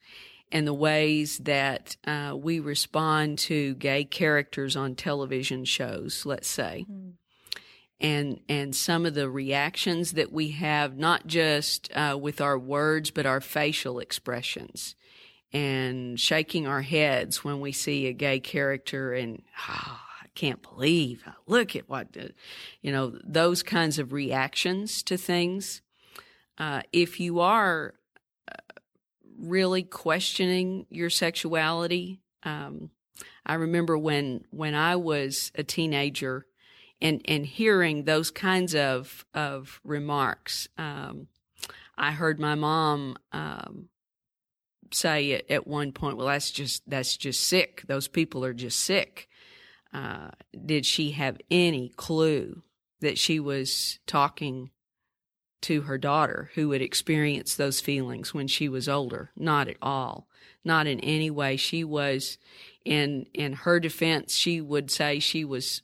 and the ways that uh, we respond to gay characters on television shows, let's say, mm-hmm. and and some of the reactions that we have—not just uh, with our words, but our facial expressions, and shaking our heads when we see a gay character—and ah, oh, I can't believe! Look at what—you know—those kinds of reactions to things. Uh, if you are uh, really questioning your sexuality, um, I remember when, when I was a teenager and, and hearing those kinds of, of remarks, um, I heard my mom, um, say at, at one point, well, that's just, that's just sick. Those people are just sick. Uh, did she have any clue that she was talking to her daughter who would experience those feelings when she was older not at all not in any way she was in in her defense she would say she was